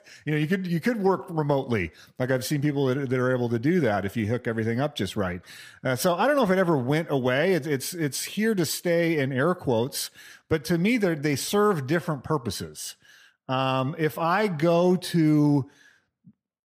you know, you could you could work remotely. Like I've seen people that that are able to do that if you hook everything up just right. Uh, so I don't know if it ever went away. It's it's, it's here to stay in air quotes. But to me, they serve different purposes. Um, if I go to